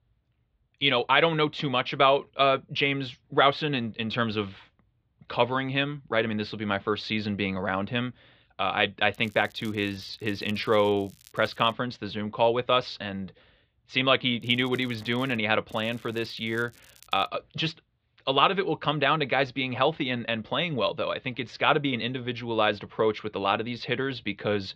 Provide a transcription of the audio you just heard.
you know, I don't know too much about uh, James Rousen in, in terms of covering him, right? I mean, this will be my first season being around him. Uh, I, I think back to his his intro press conference, the Zoom call with us, and it seemed like he, he knew what he was doing and he had a plan for this year. Uh, just a lot of it will come down to guys being healthy and, and playing well, though. I think it's got to be an individualized approach with a lot of these hitters because